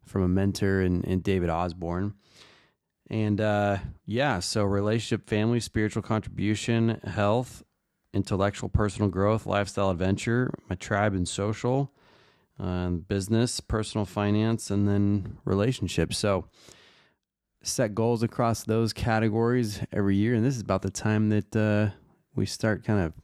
from a mentor and in, in david osborne and uh yeah so relationship family spiritual contribution health intellectual personal growth lifestyle adventure my tribe and social uh, business personal finance and then relationships so set goals across those categories every year and this is about the time that uh we start kind of,